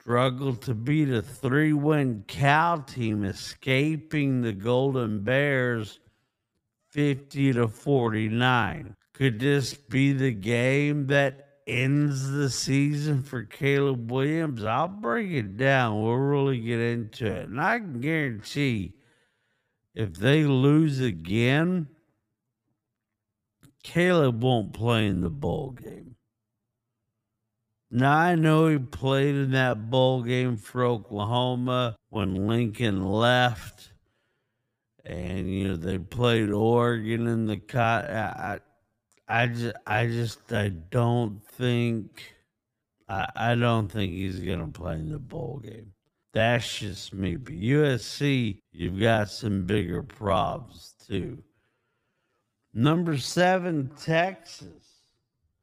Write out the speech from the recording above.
to beat a three-win Cal team escaping the Golden Bears 50 to 49 could this be the game that ends the season for Caleb Williams I'll break it down we'll really get into it and I can guarantee if they lose again Caleb won't play in the bowl game now I know he played in that bowl game for Oklahoma when Lincoln left and you know they played Oregon in the I, I just I just I don't think I don't think he's going to play in the bowl game that's just me. But USC, you've got some bigger problems too. Number seven, Texas.